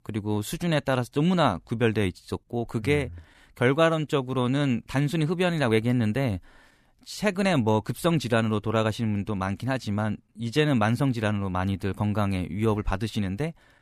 그리고 수준에 따라서 너무나 구별되어 있었고 그게 결과론적으로는 단순히 흡연이라고 얘기했는데 최근에 뭐 급성 질환으로 돌아가시는 분도 많긴 하지만 이제는 만성 질환으로 많이들 건강에 위협을 받으시는데